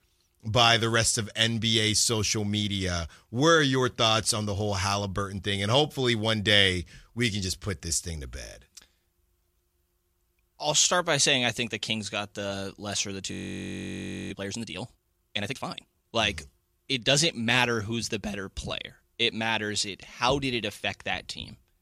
by the rest of NBA social media. What are your thoughts on the whole Halliburton thing and hopefully one day we can just put this thing to bed. I'll start by saying I think the Kings got the lesser of the two players in the deal and I think fine. Like mm-hmm. it doesn't matter who's the better player. It matters it how did it affect that team?